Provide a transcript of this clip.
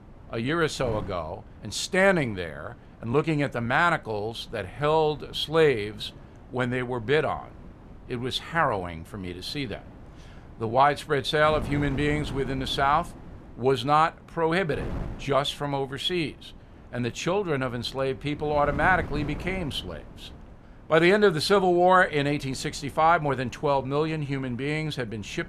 a year or so ago and standing there and looking at the manacles that held slaves when they were bid on. It was harrowing for me to see that. The widespread sale of human beings within the South was not prohibited, just from overseas, and the children of enslaved people automatically became slaves. By the end of the Civil War in 1865, more than 12 million human beings had been